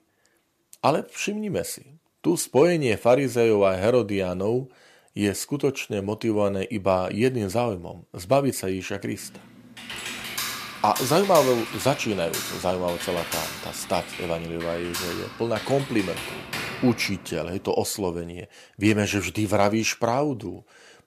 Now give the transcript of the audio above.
Ale všimnime si, tu spojenie farizejov a herodianov je skutočne motivované iba jedným záujmom zbaviť sa Iša Krista. A zaujímavé začínajú to, zaujímavou celá tá, tá stať Evanelieva je, že je plná komplimentov. Učiteľ, je to oslovenie. Vieme, že vždy vravíš pravdu.